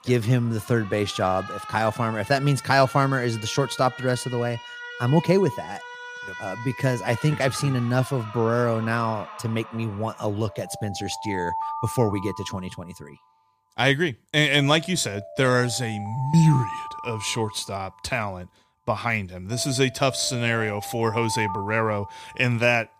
Give him the third base job. If Kyle Farmer, if that means Kyle Farmer is the shortstop the rest of the way, I'm okay with that yep. uh, because I think exactly. I've seen enough of Barrero now to make me want a look at Spencer Steer before we get to 2023. I agree. And, and like you said, there is a myriad of shortstop talent behind him. This is a tough scenario for Jose Barrero in that